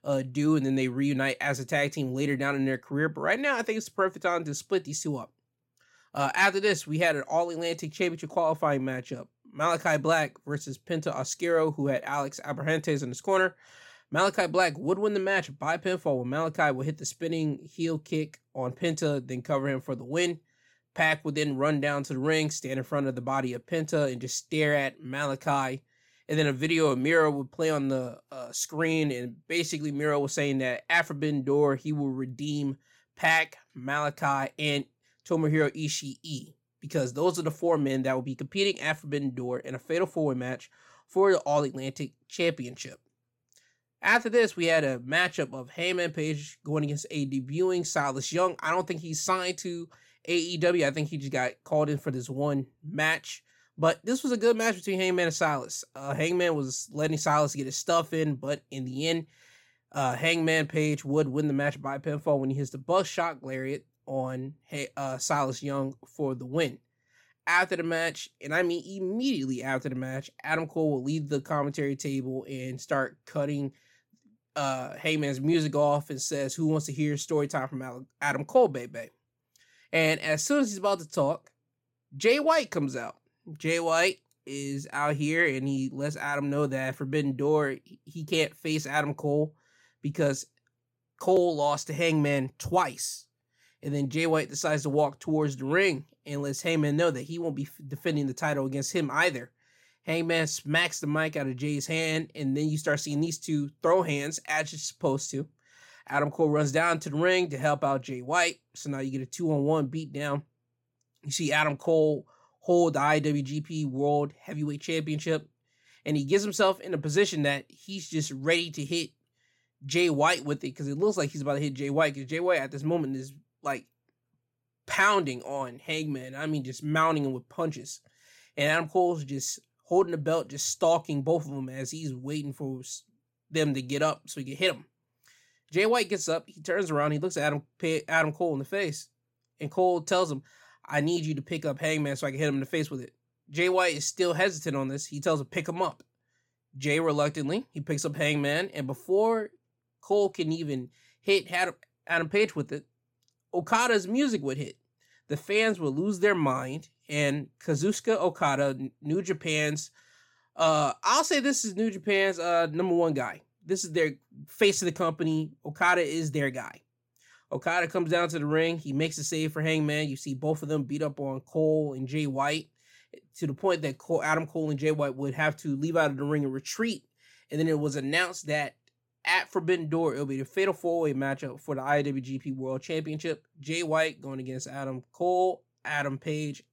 uh, do and then they reunite as a tag team later down in their career but right now i think it's the perfect time to split these two up uh, after this we had an all-atlantic championship qualifying matchup malachi black versus penta oscuro who had alex abrahantes in his corner malachi black would win the match by pinfall when malachi would hit the spinning heel kick on penta then cover him for the win Pac would then run down to the ring, stand in front of the body of Penta, and just stare at Malachi. And then a video of Miro would play on the uh, screen. And basically, Miro was saying that ben he will redeem Pac, Malachi, and Tomohiro Ishii. Because those are the four men that will be competing ben in a fatal four way match for the All Atlantic Championship. After this, we had a matchup of Heyman Page going against a debuting Silas Young. I don't think he's signed to. AEW, I think he just got called in for this one match. But this was a good match between Hangman and Silas. Uh, Hangman was letting Silas get his stuff in, but in the end, uh, Hangman Page would win the match by pinfall when he hits the buzz shot glariot on hey, uh, Silas Young for the win. After the match, and I mean immediately after the match, Adam Cole will leave the commentary table and start cutting uh, Hangman's music off and says, who wants to hear story time from Adam Cole, baby? And as soon as he's about to talk, Jay White comes out. Jay White is out here and he lets Adam know that at Forbidden Door, he can't face Adam Cole because Cole lost to Hangman twice. And then Jay White decides to walk towards the ring and lets Hangman know that he won't be defending the title against him either. Hangman smacks the mic out of Jay's hand, and then you start seeing these two throw hands as you're supposed to. Adam Cole runs down to the ring to help out Jay White. So now you get a two on one beatdown. You see Adam Cole hold the IWGP World Heavyweight Championship. And he gets himself in a position that he's just ready to hit Jay White with it because it looks like he's about to hit Jay White. Because Jay White at this moment is like pounding on Hangman. I mean, just mounting him with punches. And Adam Cole's just holding the belt, just stalking both of them as he's waiting for them to get up so he can hit him jay white gets up he turns around he looks at adam pa- Adam cole in the face and cole tells him i need you to pick up hangman so i can hit him in the face with it jay white is still hesitant on this he tells him pick him up jay reluctantly he picks up hangman and before cole can even hit adam page with it okada's music would hit the fans would lose their mind and kazuka okada new japan's uh, i'll say this is new japan's uh, number one guy this is their face of the company. Okada is their guy. Okada comes down to the ring. He makes a save for Hangman. You see both of them beat up on Cole and Jay White to the point that Cole, Adam Cole and Jay White would have to leave out of the ring and retreat. And then it was announced that at Forbidden Door, it will be the fatal four way matchup for the IWGP World Championship. Jay White going against Adam Cole, Adam Page,